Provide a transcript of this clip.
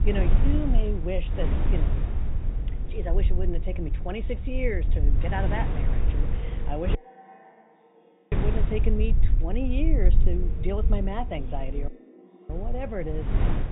you know, you may wish that, you know, geez, I wish it wouldn't have taken me 26 years to get out of that marriage, or I wish it wouldn't have taken me 20 years to deal with my math anxiety, or whatever it is.